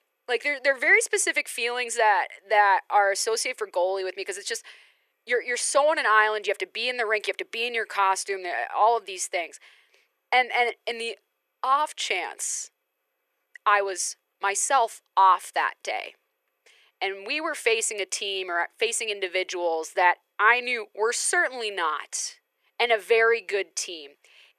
Like they there are very specific feelings that that are associated for goalie with me because it's just. You're, you're so on an island you have to be in the rink you have to be in your costume all of these things and and in the off chance I was myself off that day and we were facing a team or facing individuals that I knew were certainly not and a very good team